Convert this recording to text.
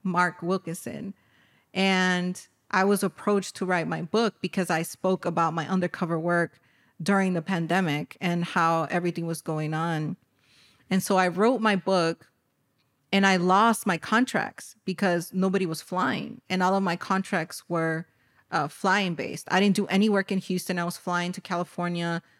Mark Wilkinson. And I was approached to write my book because I spoke about my undercover work during the pandemic and how everything was going on. And so I wrote my book and i lost my contracts because nobody was flying and all of my contracts were uh, flying based i didn't do any work in houston i was flying to california